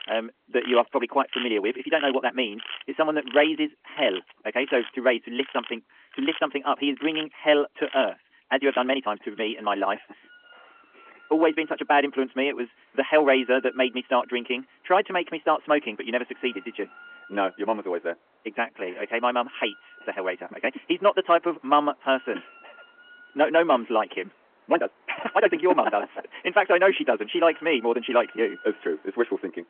um, that you are probably quite familiar with. If you don't know what that means, it's someone that raises hell. Okay, so to raise, to lift something, to lift something up, he is bringing hell to earth, as you have done many times to me and my life. always been such a bad influence, to me. It was the Hellraiser that made me start drinking. Tried to make me start smoking, but you never succeeded, did you? No, your mum was always there. Exactly. Okay, my mum hates the Hellraiser. Okay, he's not the type of mum person. no no mums like him mine does i don't think your mum does in fact i know she doesn't she likes me more than she likes you it's true it's wishful thinking